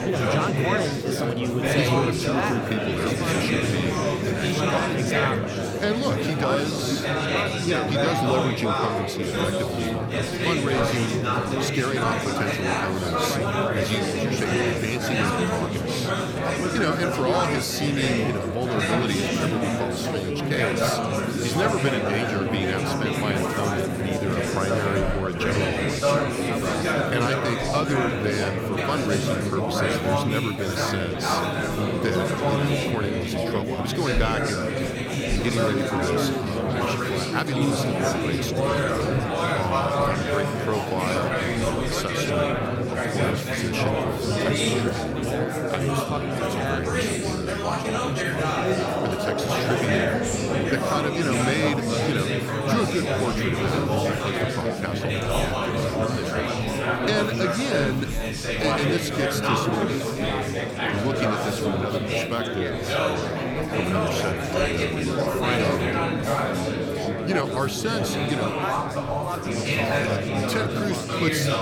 you know john cornyn is someone you would say he's one of two or three people that are positioned to be the yeah, next guy exactly and look he does you know, he does leverage incumbency effectively when it comes to fundraising, scaring off potential opponents, mm-hmm. as you as you're saying, advancing in the caucus. You know, and for all his seeming, you know, vulnerabilities, whatever we call the strange case, he's never been in danger of being outspent by an opponent in either a primary or a general election. Right. And I think other than for fundraising purposes, there's never been a sense that, you know, Cornyn was in trouble. I was going back and and getting ready for this, um, and we should fly. Abby Livingston wrote a great story, mm-hmm. uh, kind of a great profile you know assessment of Cornyn's position for the Texas Tribune. And Abby was the until very recently the Washington correspondent for the Texas Tribune. That kind of you know made a, you know drew a good portrait of that. And when we post the podcast, I'll put a link to that in there. And again, and this gets to sort of looking at this from another perspective or from another set of data or another frame, you know, our sense, you know, Ted Cruz puts